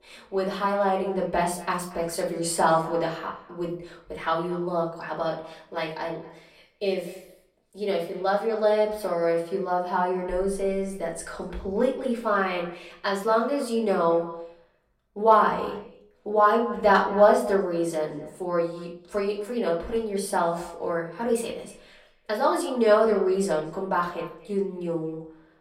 with highlighting the best aspects of yourself with the, with with how you look. How about like I, if. You know, if you love your lips or if you love how your nose is, that's completely fine. As long as you know why, why that was the reason for you, for you, for you know, putting yourself, or how do I say this? As long as you know the reason, yun yung,